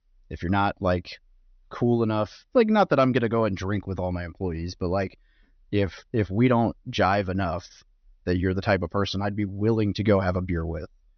if you're not like cool enough like not that i'm gonna go and drink with all my employees but like if if we don't jive enough that you're the type of person i'd be willing to go have a beer with